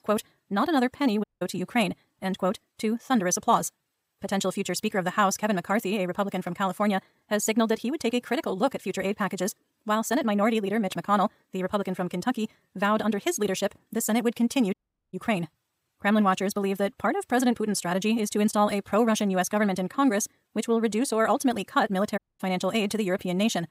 quote, not another penny will go to Ukraine, end quote, to thunderous applause. Potential future Speaker of the House Kevin McCarthy, a Republican from California, has signaled that he would take a critical look at future aid packages, while Senate Minority Leader Mitch McConnell, the Republican from Kentucky, vowed under his leadership, the Senate would continue Ukraine. Kremlin watchers believe that part of President Putin's strategy is to install a pro-Russian U.S. government in Congress, which will reduce or ultimately cut military financial aid to the European nation.